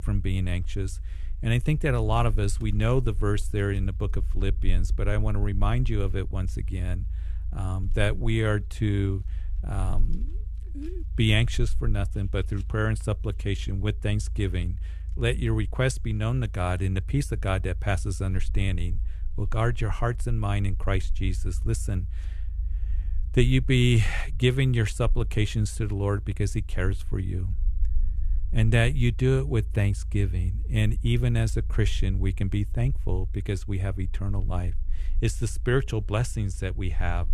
from being anxious? and i think that a lot of us we know the verse there in the book of philippians but i want to remind you of it once again um, that we are to um, be anxious for nothing but through prayer and supplication with thanksgiving let your requests be known to god in the peace of god that passes understanding will guard your hearts and mind in christ jesus listen that you be giving your supplications to the lord because he cares for you and that you do it with thanksgiving, and even as a Christian, we can be thankful because we have eternal life. It's the spiritual blessings that we have